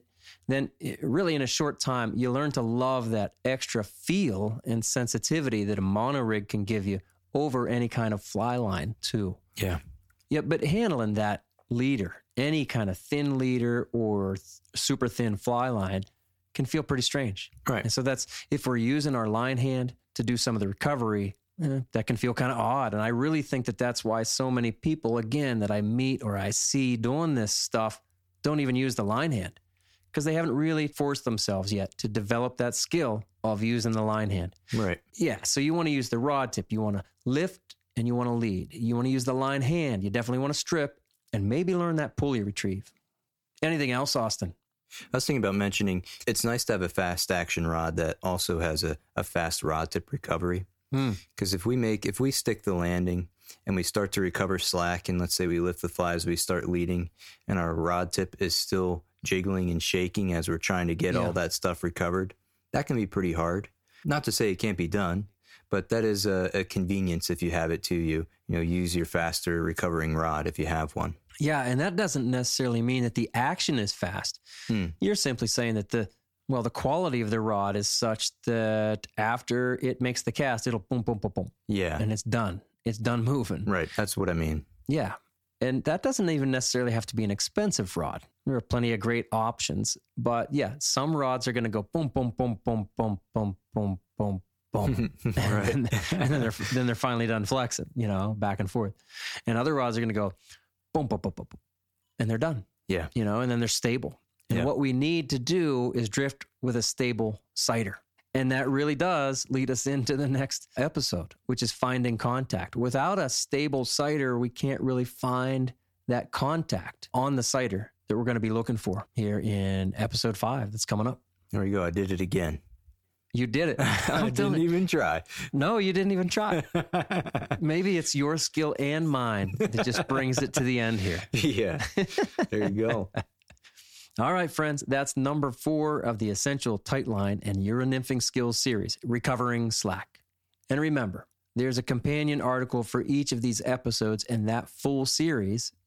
then really in a short time, you learn to love that extra feel and sensitivity that a mono rig can give you over any kind of fly line, too. Yeah. Yeah. But handling that leader, any kind of thin leader or th- Super thin fly line can feel pretty strange. Right. And so, that's if we're using our line hand to do some of the recovery, yeah. that can feel kind of odd. And I really think that that's why so many people, again, that I meet or I see doing this stuff, don't even use the line hand because they haven't really forced themselves yet to develop that skill of using the line hand. Right. Yeah. So, you want to use the rod tip, you want to lift and you want to lead. You want to use the line hand. You definitely want to strip and maybe learn that pulley retrieve. Anything else, Austin? I was thinking about mentioning it's nice to have a fast action rod that also has a, a fast rod tip recovery. Because mm. if we make, if we stick the landing and we start to recover slack, and let's say we lift the fly as we start leading, and our rod tip is still jiggling and shaking as we're trying to get yeah. all that stuff recovered, that can be pretty hard. Not to say it can't be done, but that is a, a convenience if you have it to you. You know, use your faster recovering rod if you have one. Yeah. And that doesn't necessarily mean that the action is fast. You're simply saying that the well, the quality of the rod is such that after it makes the cast, it'll boom, boom, boom, boom. Yeah, and it's done. It's done moving. Right. That's what I mean. Yeah, and that doesn't even necessarily have to be an expensive rod. There are plenty of great options, but yeah, some rods are going to go boom, boom, boom, boom, boom, boom, boom, boom, boom, and then they're then they're finally done flexing, you know, back and forth. And other rods are going to go boom, boom, boom, boom, and they're done. Yeah, you know, and then they're stable. And yep. what we need to do is drift with a stable cider. And that really does lead us into the next episode, which is finding contact. Without a stable cider, we can't really find that contact on the cider that we're going to be looking for here in episode five that's coming up. There you go. I did it again. You did it. I didn't telling. even try. No, you didn't even try. Maybe it's your skill and mine that just brings it to the end here. Yeah. There you go. All right, friends, that's number four of the Essential Tightline and Uro nymphing Skills series, Recovering Slack. And remember, there's a companion article for each of these episodes, and that full series